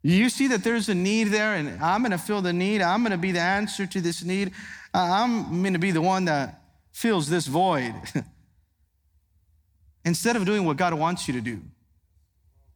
You see that there's a need there, and I'm going to fill the need. I'm going to be the answer to this need. I'm going to be the one that fills this void. Instead of doing what God wants you to do,